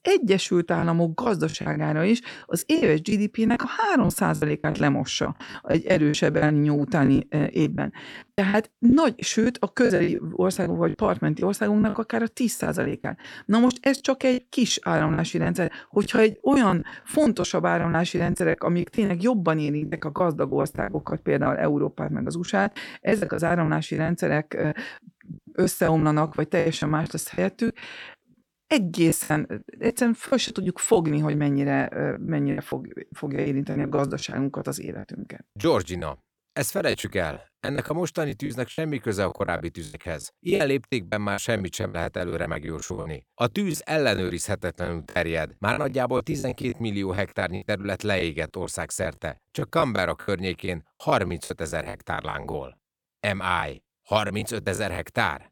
Egyesült Államok gazdaságára is az éves GDP-nek a 3%-át lemossa egy erősebb El Niño utáni évben. Tehát nagy, sőt, a közeli országok vagy partmenti országunknak akár a 10 án Na most ez csak egy kis áramlási rendszer. Hogyha egy olyan fontosabb áramlási rendszerek, amik tényleg jobban érintek a gazdag országokat, például Európát meg az USA-t, ezek az áramlási rendszerek összeomlanak, vagy teljesen más lesz helyettük, egészen, egyszerűen föl se tudjuk fogni, hogy mennyire, mennyire fog, fogja érinteni a gazdaságunkat, az életünket. Georgina, ezt felejtsük el, ennek a mostani tűznek semmi köze a korábbi tűzekhez. Ilyen léptékben már semmit sem lehet előre megjósolni. A tűz ellenőrizhetetlenül terjed, már nagyjából 12 millió hektárnyi terület leégett országszerte. Csak Canberra környékén 35 ezer hektár lángol. MI, 35 ezer hektár?